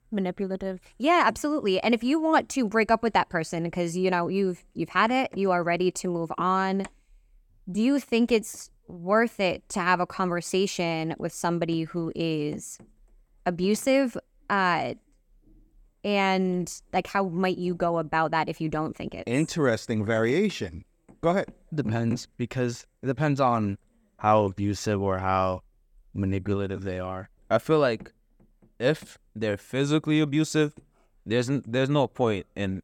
manipulative yeah absolutely and if you want to break up with that person because you know you've you've had it you are ready to move on do you think it's worth it to have a conversation with somebody who is abusive uh and like how might you go about that if you don't think it interesting variation Go ahead. Depends because it depends on how abusive or how manipulative they are. I feel like if they're physically abusive, there's n- there's no point in